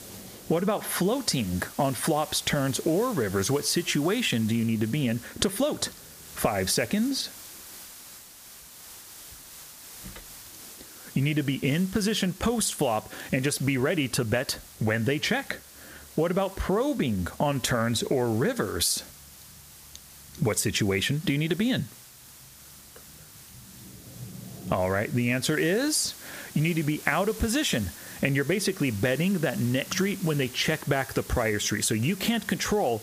What about floating on flops, turns, or rivers? What situation do you need to be in to float? Five seconds. You need to be in position post flop and just be ready to bet when they check. What about probing on turns or rivers? What situation do you need to be in? All right, the answer is you need to be out of position and you're basically betting that net street when they check back the prior street. So you can't control